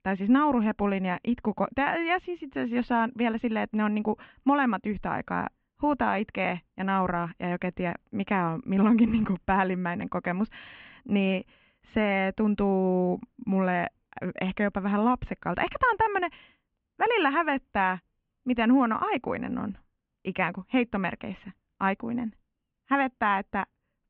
tai siis nauruhepulin ja itku ja, ja siis itse asiassa, jos vielä silleen, että ne on niinku molemmat yhtä aikaa. Huutaa, itkee ja nauraa ja ei ketia, mikä on milloinkin niinku päällimmäinen kokemus. Niin se tuntuu mulle ehkä jopa vähän lapsekalta. Ehkä tämä on tämmöinen välillä hävettää, miten huono aikuinen on ikään kuin heittomerkeissä aikuinen. Hävettää, että